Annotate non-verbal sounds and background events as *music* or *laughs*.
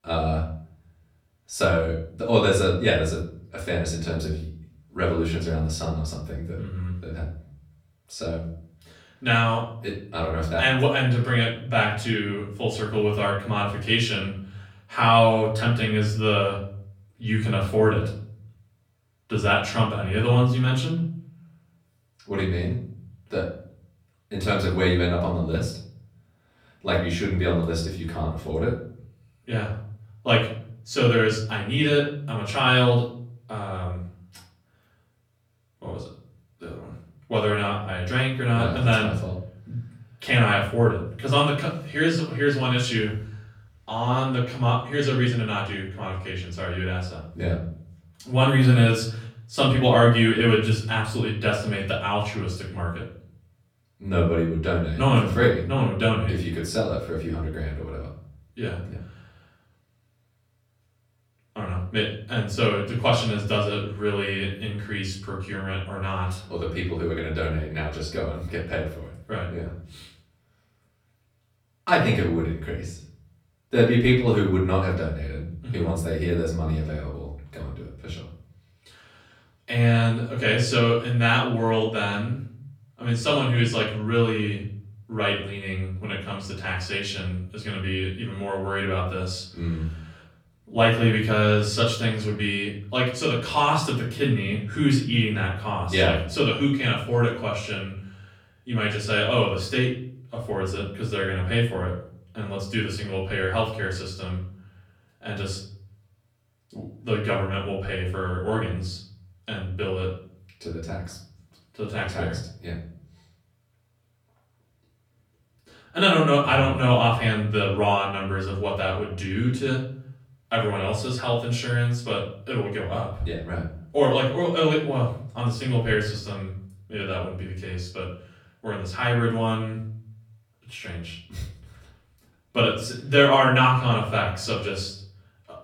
Uh, so or there's a yeah, there's a, a fairness in terms of revolutions around the sun or something that mm-hmm. they've had. So. Now, I don't know if that and and to bring it back to full circle with our commodification, how tempting is the you can afford it? Does that trump any of the ones you mentioned? What do you mean that in terms of where you end up on the list? Like you shouldn't be on the list if you can't afford it. Yeah, like so. There's I need it. I'm a child. um, What was it? The other one. Whether or not I drank or not, yeah, and then my fault. can I afford it? Because on the co- here's here's one issue on the commo- here's a reason to not do commodification. Sorry, you had asked that. Yeah, one reason is some people argue it would just absolutely decimate the altruistic market. Nobody would donate. No one for free. No one would donate if you could sell it for a few hundred grand or whatever. Yeah. Yeah. I don't know. And so the question is does it really increase procurement or not? Or the people who are going to donate now just go and get paid for it, right? Yeah. I think it would increase. There'd be people who would not have donated mm-hmm. who once they hear there's money available go and do it for sure. And okay, so in that world then, I mean someone who's like really right leaning when it comes to taxation is going to be even more worried about this. Mm. Likely because such things would be like so. The cost of the kidney, who's eating that cost? Yeah. Like so, the who can't afford it question, you might just say, oh, the state affords it because they're going to pay for it, and let's do the single payer healthcare system, and just the government will pay for organs, and bill it to the tax, to the, the tax Yeah. And I don't know. I don't know offhand the raw numbers of what that would do to everyone else's health insurance but it will go up yeah right or like or well on the single payer system maybe that wouldn't be the case but we're in this hybrid one it's strange *laughs* but it's there are knock-on effects of just